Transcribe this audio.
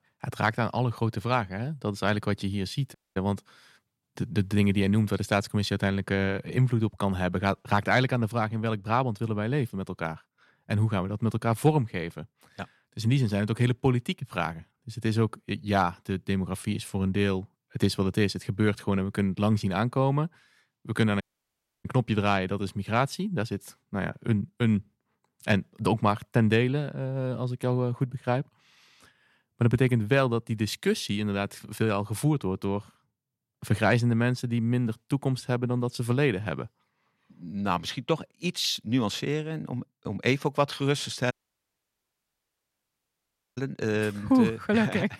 het raakt aan alle grote vragen. Hè? Dat is eigenlijk wat je hier ziet. Hè? Want de, de dingen die je noemt... waar de staatscommissie uiteindelijk uh, invloed op kan hebben... Gaat, raakt eigenlijk aan de vraag... in welk Brabant willen wij leven met elkaar? En hoe gaan we dat met elkaar vormgeven? Ja. Dus in die zin zijn het ook hele politieke vragen. Dus het is ook, ja, de demografie is voor een deel... het is wat het is. Het gebeurt gewoon en we kunnen het lang zien aankomen... We kunnen aan een knopje draaien, dat is migratie. Daar zit nou ja, een, een. En ook maar ten dele, uh, als ik jou goed begrijp. Maar dat betekent wel dat die discussie inderdaad veelal gevoerd wordt door vergrijzende mensen die minder toekomst hebben dan dat ze verleden hebben. Nou, misschien toch iets nuanceren om, om even ook wat gerust te stellen. Uh, de... Oeh, gelukkig.